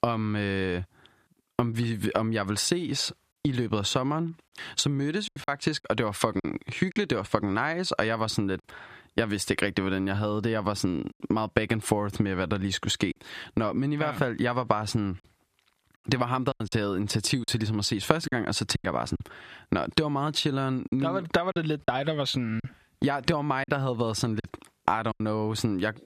om... Øh, om, vi, om jeg vil ses i løbet af sommeren. Så mødtes vi faktisk, og det var fucking hyggeligt, det var fucking nice, og jeg var sådan lidt... Jeg vidste ikke rigtig, hvordan jeg havde det. Jeg var sådan meget back and forth med, hvad der lige skulle ske. Nå, men i hvert ja. fald, jeg var bare sådan... Det var ham, der havde taget initiativ til ligesom at ses første gang, og så tænker jeg bare sådan... Nå, det var meget chilleren. Nu, der, var det, der, var, det lidt dig, der var sådan... Ja, det var mig, der havde været sådan lidt... I don't know. Sådan, jeg,